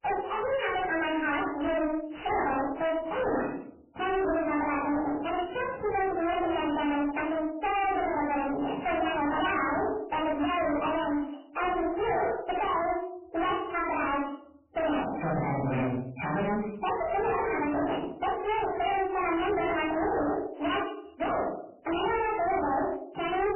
is every topic on my heart really shareable with anyone? Can we really talk about anything and expect people to listen to understand when it's something so difficult for them to hear? For example, a rabbi that's very against LGBTQ to say, Let's talk about gay marriages. Talk about it with congregants. Let's just bring it up in conversation. Let's hear an experience from a member from our community that's gay. A member of our shul is gay. Can we